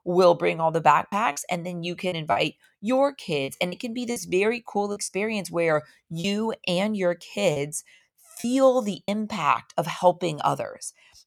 we'll bring all the backpacks and then you can invite your kids and it can be this very cool experience where you and your kids feel the impact of helping others